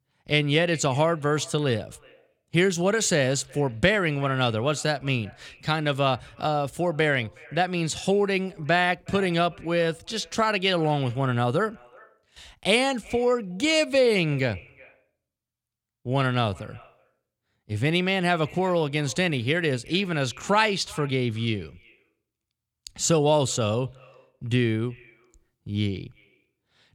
and yet it's a hard verse to live. Here's what it says forbearing one another. What's that mean? Kind of a, a forbearing. That means holding back, putting up with, just try to get along with one another, and forgiving one another. If any man have a quarrel against any, here it is even as Christ forgave you, so also do ye.